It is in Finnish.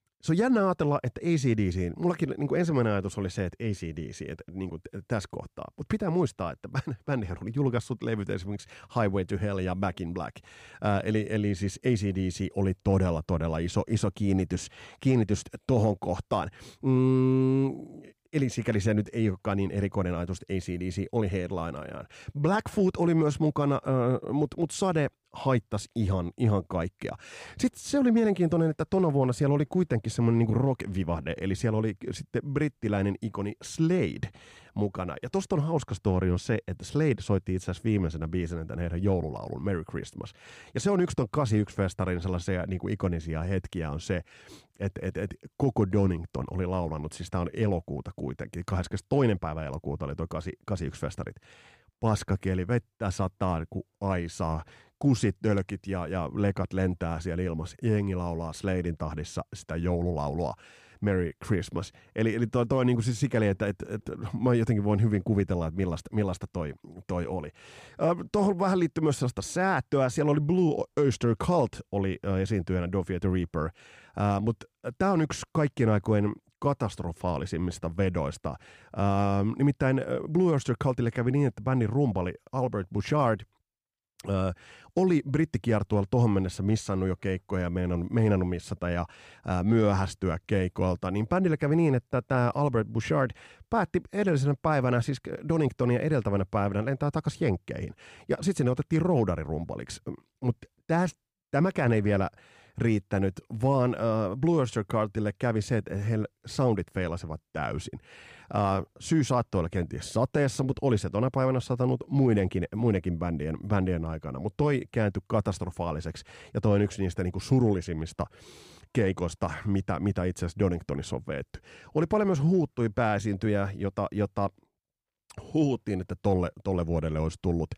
Se on jännä ajatella, että ACDC, mullakin niin kuin ensimmäinen ajatus oli se, että ACDC, että niin tässä kohtaa, mutta pitää muistaa, että bännihän oli julkaissut levyitä esimerkiksi Highway to Hell ja Back in Black, äh, eli, eli siis ACDC oli todella, todella iso, iso kiinnitys tohon kohtaan, mm, eli sikäli se nyt ei olekaan niin erikoinen ajatus, että ACDC oli headline ajan. Blackfoot oli myös mukana, äh, mutta mut Sade, Haittas ihan, ihan kaikkea. Sitten se oli mielenkiintoinen, että tuona vuonna siellä oli kuitenkin semmoinen niin rock-vivahde, eli siellä oli sitten brittiläinen ikoni Slade mukana. Ja tuosta on hauska story on se, että Slade soitti itse asiassa viimeisenä tämän heidän joululaulun, Merry Christmas. Ja se on yksi tuon 81-festarin sellaisia niin kuin ikonisia hetkiä on se, että, että, että koko Donington oli laulanut, siis tää on elokuuta kuitenkin, 82. päivä elokuuta oli tuo 81-festarit. Paskakeli, vettä, sataa, kun aisaa. Kusit, tölkit ja, ja lekat lentää siellä ilmassa. Jengi laulaa Sladein tahdissa sitä joululaulua, Merry Christmas. Eli, eli toi, toi niin siis sikäli, että et, et, mä jotenkin voin hyvin kuvitella, että millaista, millaista toi, toi oli. Ä, tohon vähän liittyy myös sellaista säätöä. Siellä oli Blue Oyster Cult, oli ä, esiintyjänä Dovy Reaper. Mutta tämä on yksi kaikkien aikojen katastrofaalisimmista vedoista. Ä, nimittäin Blue Oyster Cultille kävi niin, että bändin rumpali Albert Bouchard, Ö, oli brittikiertueella tuohon mennessä missannut jo keikkoja ja mein on meinannut, missata ja ö, myöhästyä keikoilta, niin bändillä kävi niin, että tämä Albert Bouchard päätti edellisenä päivänä, siis Doningtonia edeltävänä päivänä, lentää takaisin jenkkeihin. Ja sitten ne otettiin roudarirumpaliksi. Mutta tämäkään ei vielä, riittänyt, vaan Blue Oyster Cardille kävi se, että he soundit failasivat täysin. Syy saattoi olla kenties sateessa, mutta oli se tonne päivänä satanut muidenkin, muidenkin bändien, bändien aikana. Mutta toi kääntyi katastrofaaliseksi ja toi on yksi niistä surullisimmista keikoista, mitä, mitä itse asiassa Doningtonissa on veetty. Oli paljon myös huuttui pääsintyjä, jota, jota huuttiin, että tolle, tolle vuodelle olisi tullut